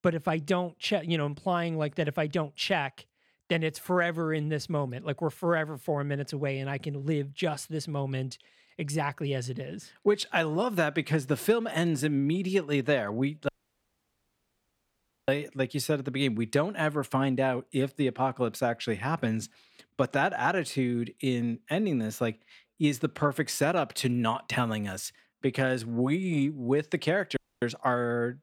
But if I don't check, you know, implying like that if I don't check, then it's forever in this moment. Like we're forever four minutes away and I can live just this moment exactly as it is. Which I love that because the film ends immediately there. We like, like you said at the beginning, we don't ever find out if the apocalypse actually happens. But that attitude in ending this, like, is the perfect setup to not telling us because we with the characters are